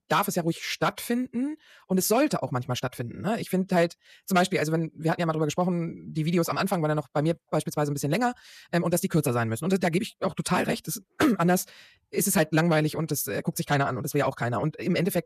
darf es ja ruhig stattfinden und es sollte auch manchmal stattfinden. Ne? Ich finde halt zum Beispiel, also wenn wir hatten ja mal drüber gesprochen, die Videos am Anfang waren ja noch bei mir beispielsweise ein bisschen länger, ähm, und dass die kürzer sein müssen. Und das, da gebe ich auch total recht, das ist, anders ist es halt langweilig und das äh, guckt sich keiner an und das will ja auch keiner. Und im